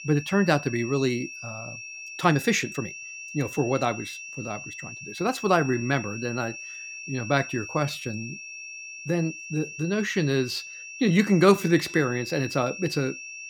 But it turned out to be really uh, time efficient for me. You know, for what I was, what I was trying to do. So that's what I remembered. And I, you know, back to your question, then the the notion is, you know, you can go for the experience, and it's a, it's a,